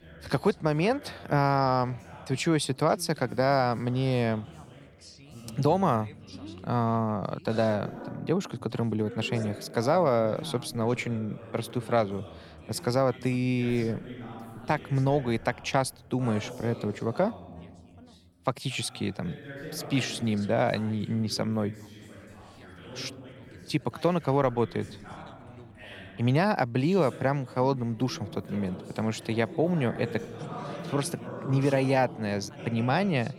в какой-то момент э, случилась ситуация, когда мне дома э, тогда там, девушка, с которой мы были в отношениях, сказала, собственно, очень простую фразу. Она сказала, ты так много и так часто думаешь про этого чувака, фактически там спишь с ним, да, а не, не со мной типа кто на кого работает и меня облило прям холодным душем в тот момент потому что я помню это просто невероятное понимание